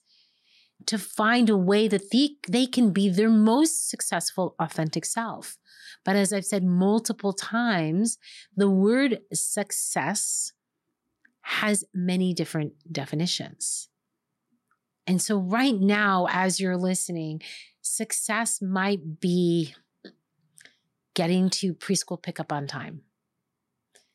to find a way that they can be their most successful, authentic self. But as I've said multiple times, the word success has many different definitions. And so, right now, as you're listening, success might be getting to preschool pickup on time